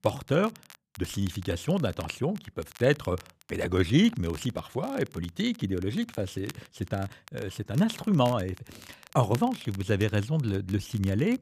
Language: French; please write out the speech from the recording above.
porteur de significations, d'intentions qui peuvent être pédagogiques, mais aussi parfois et politiques, idéologiques. Enfin, c'est, c'est un euh, c'est un instrument. Et en revanche, vous avez raison de le, de le signaler.